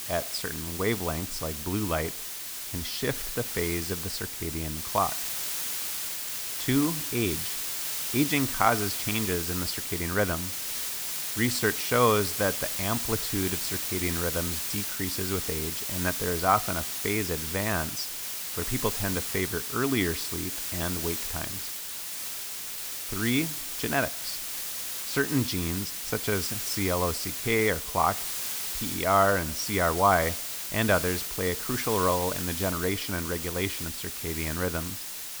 at certain wavelengths like blue light, can shift the phase of the circadian clock. 2. Age. Aging causes changes in the circadian rhythm. Research shows that the amplitude of circadian rhythms decreases with age and that there is often a phase advance where people tend to favor earlier sleep and wake times. 3. Genetics. Certain genes such as CLOCK or clock, PER and CRY and others play a crucial role in the generation and regulation of circadian rhythms.